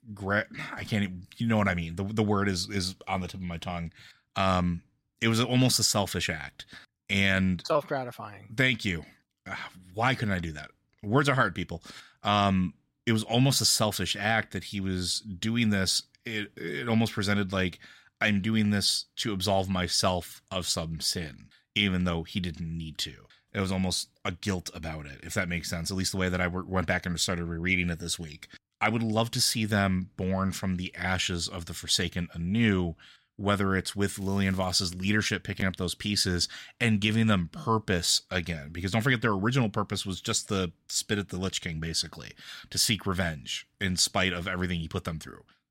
i can't you know what i mean the, the word is is on the tip of my tongue um it was almost a selfish act and self-gratifying thank you why couldn't i do that words are hard people um it was almost a selfish act that he was doing this it, it almost presented like i'm doing this to absolve myself of some sin even though he didn't need to it was almost a guilt about it if that makes sense at least the way that i w- went back and started rereading it this week I would love to see them born from the ashes of the forsaken anew, whether it's with Lillian Voss's leadership picking up those pieces and giving them purpose again, because don't forget their original purpose was just the spit at the Lich King basically, to seek revenge in spite of everything he put them through.